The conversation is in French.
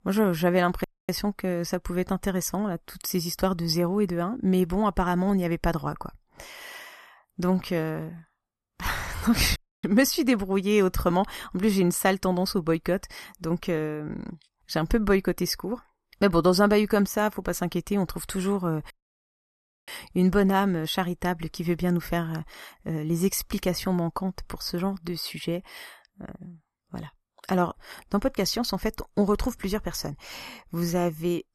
Moi, j'avais l'impression que ça pouvait être intéressant, là, toutes ces histoires de zéro et de un. Mais bon, apparemment, on n'y avait pas droit, quoi. Donc, euh... donc, je me suis débrouillée autrement. En plus, j'ai une sale tendance au boycott. Donc, euh... j'ai un peu boycotté ce cours. Mais bon, dans un bahut comme ça, faut pas s'inquiéter. On trouve toujours une bonne âme charitable qui veut bien nous faire les explications manquantes pour ce genre de sujet. Euh, voilà. Alors dans podcast science, en fait, on retrouve plusieurs personnes. Vous avez